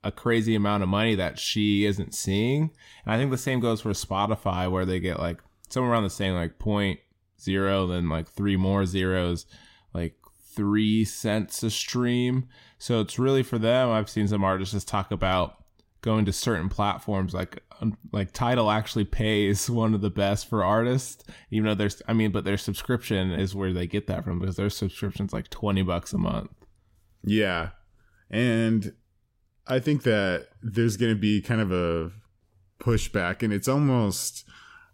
a crazy amount of money that she isn't seeing and i think the same goes for spotify where they get like somewhere around the same like point zero then like three more zeros like three cents a stream so it's really for them i've seen some artists just talk about Going to certain platforms like like Title actually pays one of the best for artists, even though there's I mean, but their subscription is where they get that from because their subscription's like twenty bucks a month. Yeah, and I think that there's going to be kind of a pushback, and it's almost